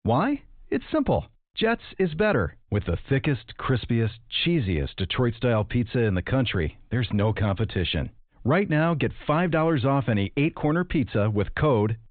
Why? It's simple Jets is better. With the thickest, crispiest, cheesiest Detroit style pizza in the country, there's no competition. Right now, get $5 off any 8 corner pizza with code